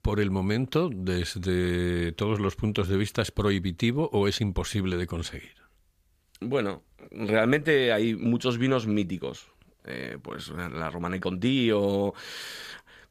por el momento desde todos los puntos de vista es prohibitivo o es imposible de conseguir? Bueno, realmente hay muchos vinos míticos. Eh, pues la Romana y Conti o